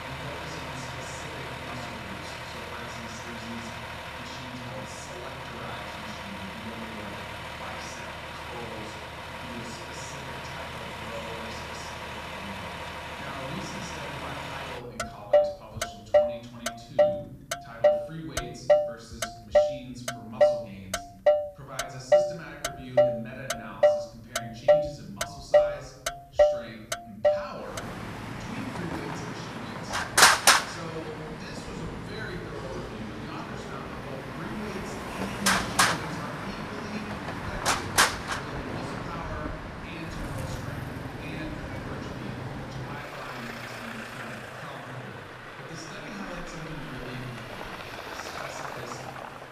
and focus on specific muscle groups so for instance there's these machines called selectorized machines where you can go over and do like Bicep curls. You can do a specific type of row at a specific angle. Now, a recent study by Heidel and colleagues published in 2022, titled Free Weights versus Machines for Muscle Gains, provides a systematic review and meta analysis comparing changes in muscle size, strength, and power between free weights and machine weights. So, this was a very thorough review, and the authors found that both free weights and machine weights are equally. Effective for building muscle power and general strength and hypertrophy, which I find to be kind of comical. But the study highlights something really important specificity.